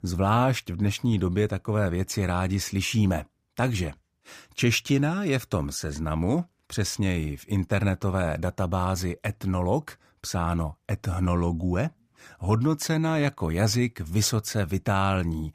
zvlášť v dnešní době takové věci rádi slyšíme. Takže Čeština je v tom seznamu, přesněji v internetové databázi etnolog, psáno etnologue, hodnocena jako jazyk vysoce vitální,